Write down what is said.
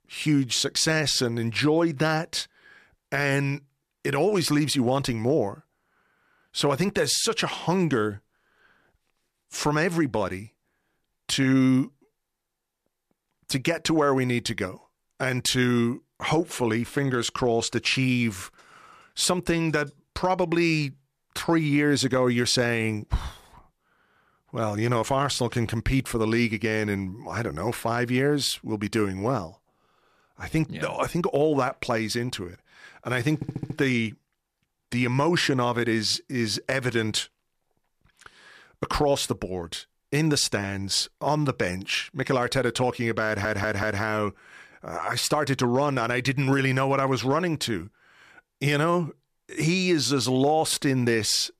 huge success and enjoyed that and it always leaves you wanting more so i think there's such a hunger from everybody to to get to where we need to go and to hopefully fingers crossed achieve something that probably three years ago you're saying well, you know, if Arsenal can compete for the league again in, I don't know, five years, we'll be doing well. I think yeah. I think all that plays into it. And I think the the emotion of it is is evident across the board, in the stands, on the bench. Mikel Arteta talking about how I started to run and I didn't really know what I was running to. You know, he is as lost in this